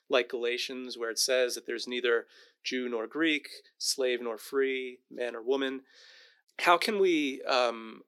like Galatians where it says that there's neither Jew nor Greek, slave nor free, man or woman. How can we um,